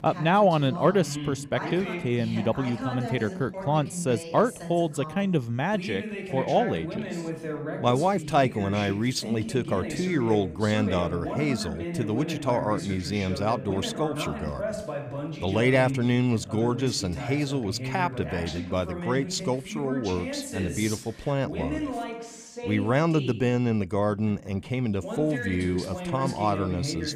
Up now on an artist's perspective, KMUW commentator Kurt Klontz says art holds a kind of magic for all ages. My wife Tycho and I recently took our two year old granddaughter Hazel to the Wichita Art Museum's outdoor sculpture garden. The late afternoon was gorgeous, and Hazel was captivated by the great sculptural works and the beautiful plant life. We rounded the bend in the garden and came into full view of Tom Otterness's